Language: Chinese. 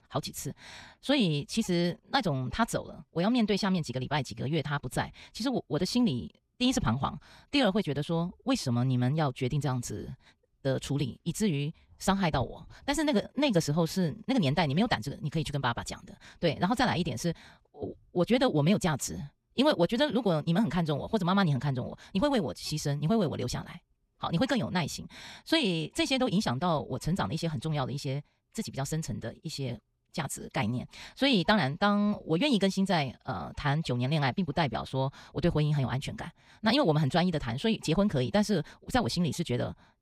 好几次，所以其实那种他走了，我要面对下面几个礼拜、几个月他不在，其实我我的心里第一是彷徨，第二会觉得说为什么你们要决定这样子的处理，以至于。伤害到我，但是那个那个时候是那个年代，你没有胆子，你可以去跟爸爸讲的，对。然后再来一点是，我我觉得我没有价值，因为我觉得如果你们很看重我，或者妈妈你很看重我，你会为我牺牲，你会为我留下来，好，你会更有耐心。所以这些都影响到我成长的一些很重要的一些自己比较深层的一些。价值概念，所以当然，当我愿意跟新在呃谈九年恋爱，并不代表说我对婚姻很有安全感。那因为我们很专一的谈，所以结婚可以，但是在我心里是觉得